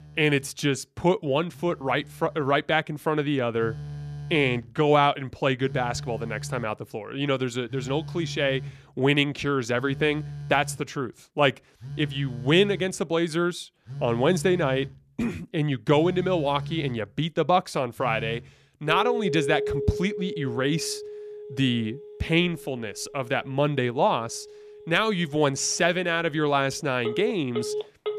And it's just put one foot right fr- right back in front of the other and go out and play good basketball the next time out the floor. You know, there's a there's an old cliche, winning cures everything. That's the truth. Like if you win against the Blazers on Wednesday night and you go into Milwaukee and you beat the Bucks on Friday, not only does that completely erase the painfulness of that Monday loss, now you've won 7 out of your last 9 games